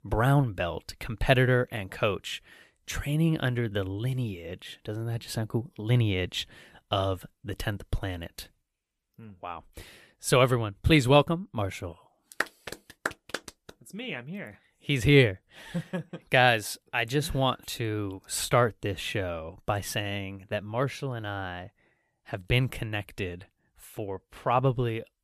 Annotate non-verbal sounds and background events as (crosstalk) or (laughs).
brown belt competitor and coach. Training under the lineage doesn't that just sound cool? Lineage of the 10th planet. Mm, wow! So, everyone, please welcome Marshall. It's me, I'm here. He's here, (laughs) guys. I just want to start this show by saying that Marshall and I have been connected for probably